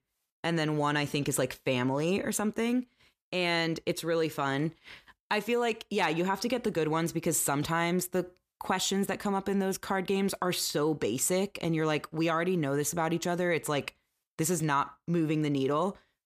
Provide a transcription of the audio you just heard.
And then one I think is like family or something. And it's really fun. I feel like, yeah, you have to get the good ones because sometimes the questions that come up in those card games are so basic and you're like we already know this about each other it's like this is not moving the needle